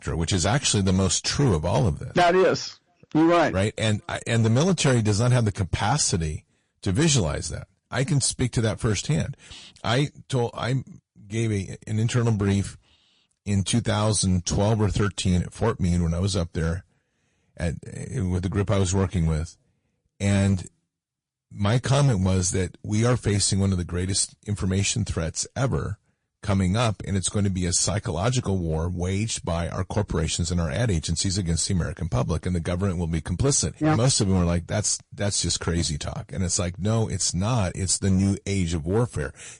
which is actually the most true of all of this. That is. You're right. Right? And and the military does not have the capacity to visualize that. I can speak to that firsthand. I told I gave a, an internal brief in 2012 or 13 at Fort Meade when I was up there. With the group I was working with. And my comment was that we are facing one of the greatest information threats ever coming up and it's going to be a psychological war waged by our corporations and our ad agencies against the american public and the government will be complicit yeah. most of them are like that's that's just crazy talk and it's like no it's not it's the new age of warfare